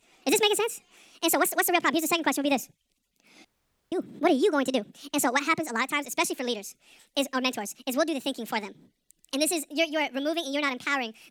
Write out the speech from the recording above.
Is this making sense? And so, what's, what's the real problem? Here's the second question would be this. do? What are you going to do? And so what happens a lot of times, especially for leaders is, or mentors, is we'll do the thinking for them. And this is you're you're removing and you're not empowering